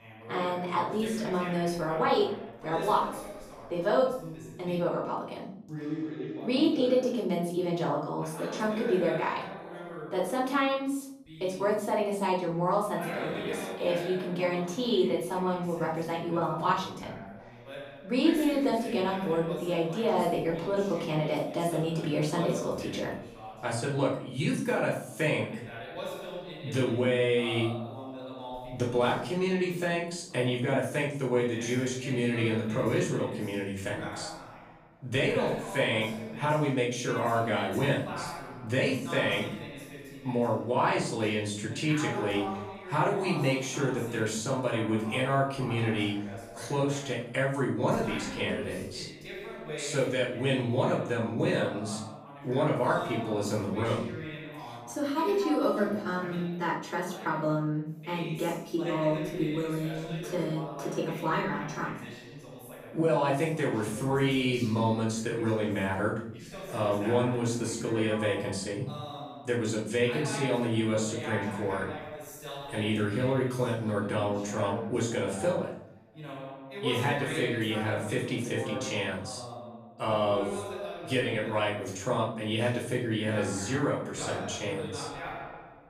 and at least among those who are white, they're a block. They vote, and they vote Republican. Reed needed to convince evangelicals that Trump could be their guy, that sometimes it's worth setting aside your moral sensibilities if you can guarantee that someone will represent you well in Washington. Reed needed them to get on board with the idea that your political candidate doesn't need to be your Sunday school teacher. I said, look, you've got to think. The way the black community thinks, and you've got to think the way the Jewish community and the pro Israel community thinks. They don't think, how do we make sure our guy wins? They think more wisely and strategically, how do we make sure that there's somebody within our community close to every one of these candidates so that when one of them wins, one of our people is in the room. So how did you overcome that trust problem and get people to be willing to to take a flyer on Trump? Well, I think there were three moments that really mattered. Uh, one was the Scalia vacancy. There was a vacancy on the U.S. Supreme Court, and either Hillary Clinton or Donald Trump was gonna fill it. You had to figure you had a 50-50 chance of Getting it right with Trump, and you had to figure you had a 0% chance